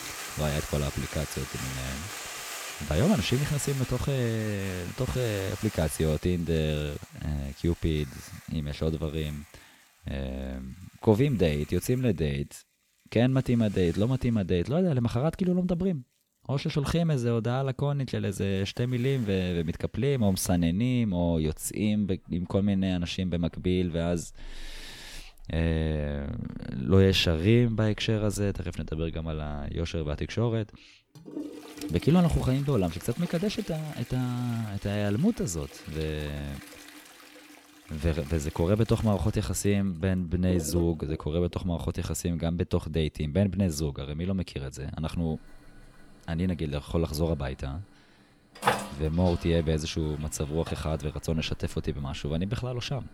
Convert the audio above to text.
לא היה את כל האפליקציות למיניהן. והיום אנשים נכנסים לתוך, לתוך אפליקציות, אינדר, קיופיד, אם יש עוד דברים, קובעים דייט, יוצאים לדייט, כן מתאים הדייט, לא מתאים הדייט, לא יודע, למחרת כאילו לא מדברים. או ששולחים איזו הודעה לקונית של איזה שתי מילים ו- ומתקפלים, או מסננים, או יוצאים עם כל מיני אנשים במקביל, ואז... לא ישרים בהקשר הזה, תכף נדבר גם על היושר והתקשורת. וכאילו אנחנו חיים בעולם שקצת מקדש את, ה... את, ה... את ההיעלמות הזאת. ו... ו... וזה קורה בתוך מערכות יחסים בין בני זוג, זה קורה בתוך מערכות יחסים גם בתוך דייטים, בין בני זוג, הרי מי לא מכיר את זה? אנחנו, אני נגיד יכול לחזור הביתה, ומור תהיה באיזשהו מצב רוח אחד ורצון לשתף אותי במשהו, ואני בכלל לא שם.